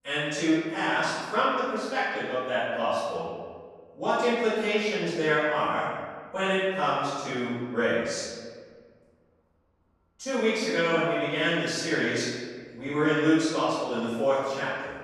and to ask from the perspective of that gospel what implications there are when it comes to race. Two weeks ago, when we began this series, we were in Luke's gospel in the fourth chapter.